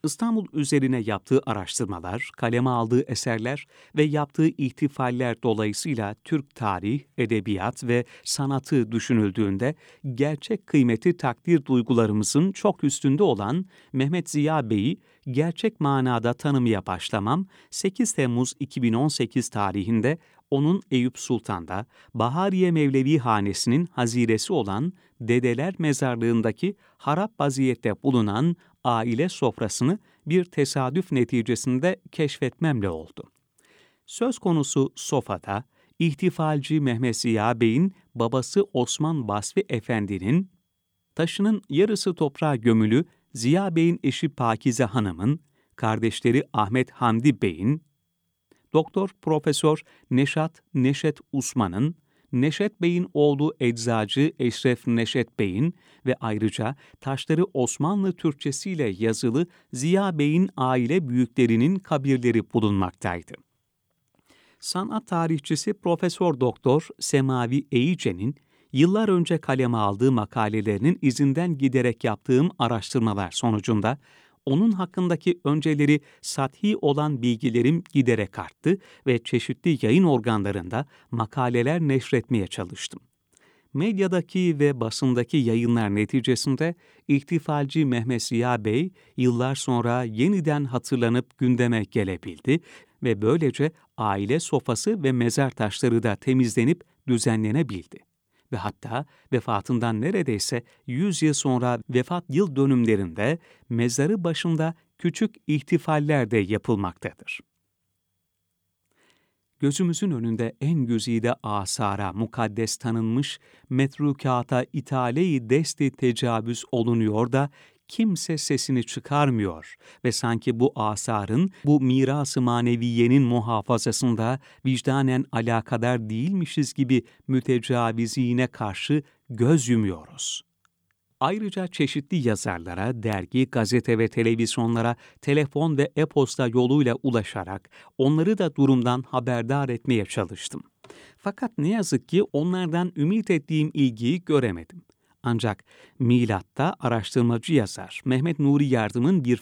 İstanbul üzerine yaptığı araştırmalar, kaleme aldığı eserler ve yaptığı ihtifaller dolayısıyla Türk tarih, edebiyat ve sanatı düşünüldüğünde gerçek kıymeti takdir duygularımızın çok üstünde olan Mehmet Ziya Bey'i gerçek manada tanımaya başlamam 8 Temmuz 2018 tarihinde onun Eyüp Sultan'da Bahariye Mevlevi Hanesi'nin haziresi olan Dedeler Mezarlığı'ndaki harap vaziyette bulunan aile sofrasını bir tesadüf neticesinde keşfetmemle oldu. Söz konusu sofada, ihtifalci Mehmet Ziya Bey'in babası Osman Basvi Efendi'nin, taşının yarısı toprağa gömülü Ziya Bey'in eşi Pakize Hanım'ın, kardeşleri Ahmet Hamdi Bey'in, Doktor Profesör Neşat Neşet Usman'ın, Neşet Bey'in oğlu eczacı Eşref Neşet Bey'in ve ayrıca taşları Osmanlı Türkçesiyle yazılı Ziya Bey'in aile büyüklerinin kabirleri bulunmaktaydı. Sanat tarihçisi Profesör Doktor Semavi Eyce'nin yıllar önce kaleme aldığı makalelerinin izinden giderek yaptığım araştırmalar sonucunda onun hakkındaki önceleri sathi olan bilgilerim giderek arttı ve çeşitli yayın organlarında makaleler neşretmeye çalıştım. Medyadaki ve basındaki yayınlar neticesinde ihtifalci Mehmet Ziya Bey yıllar sonra yeniden hatırlanıp gündeme gelebildi ve böylece aile sofası ve mezar taşları da temizlenip düzenlenebildi ve hatta vefatından neredeyse 100 yıl sonra vefat yıl dönümlerinde mezarı başında küçük ihtifaller de yapılmaktadır. Gözümüzün önünde en güzide asara mukaddes tanınmış metrukata itale-i deste tecavüz olunuyor da kimse sesini çıkarmıyor ve sanki bu asarın, bu mirası maneviyenin muhafazasında vicdanen alakadar değilmişiz gibi mütecavizine karşı göz yumuyoruz. Ayrıca çeşitli yazarlara, dergi, gazete ve televizyonlara, telefon ve e-posta yoluyla ulaşarak onları da durumdan haberdar etmeye çalıştım. Fakat ne yazık ki onlardan ümit ettiğim ilgiyi göremedim. Ancak Milat'ta araştırmacı yazar Mehmet Nuri Yardım'ın bir